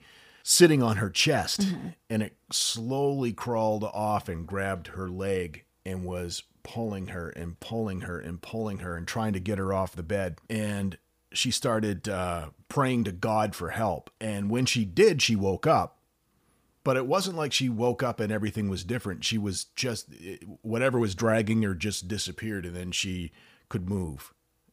sitting on her chest, mm-hmm. and it slowly crawled off and grabbed her leg, and was pulling her and pulling her and pulling her and trying to get her off the bed, and. She started uh, praying to God for help. And when she did, she woke up. But it wasn't like she woke up and everything was different. She was just, whatever was dragging her just disappeared and then she could move.